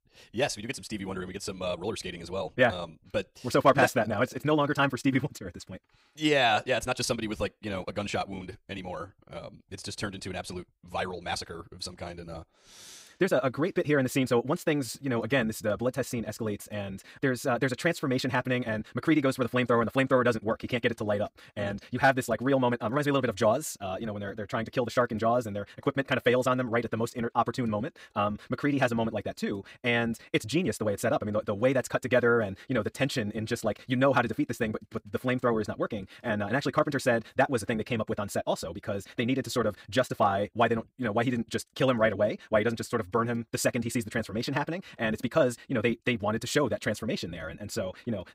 Yes, we do get some Stevie Wonder and we get some uh, roller skating as well. Yeah. Um, but we're so far past that, that now. It's it's no longer time for Stevie Wonder at this point. Yeah. Yeah. It's not just somebody with, like, you know, a gunshot wound anymore. Um, it's just turned into an absolute viral massacre of some kind. And, uh, there's a, a great bit here in the scene so once things you know again this the blood test scene escalates and there's uh, there's a transformation happening and Macready goes for the flamethrower and the flamethrower doesn't work he can't get it to light up and mm-hmm. you have this like real moment. Um, reminds me a little bit of Jaws, uh, you know, when they're, they're trying to kill the shark in Jaws and their equipment kind of fails on them right at the most in- opportune moment. Um, McCready has a moment like that too. And it's genius the way it's set up. I mean, the, the way that's cut together and, you know, the tension in just like, you know, how to defeat this thing, but, but the flamethrower is not working. And, uh, and actually, Carpenter said that was a thing they came up with on set also because they needed to sort of justify why they don't you know why he didn't just kill him right away why he doesn't just sort of burn him the second he sees the transformation happening and it's because you know they they wanted to show that transformation there and and so you know